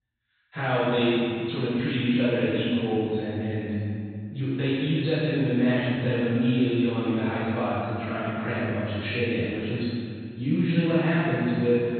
how they sort of treated each other as equals and and you they eased us into the match instead of immediately going into high spots and trying to cram a bunch of shit in which is usually what happens with